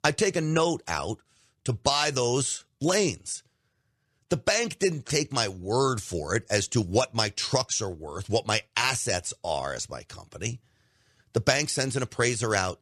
I'd take a note out to buy those lanes. The bank didn't take my word for it as to what my trucks are worth, what my assets are as my company. The bank sends an appraiser out